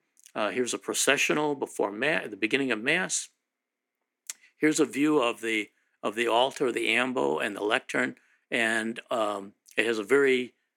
Uh, here's a processional before Ma- the beginning of mass. Here's a view of the of the altar, the ambo, and the lectern, and um, it has a very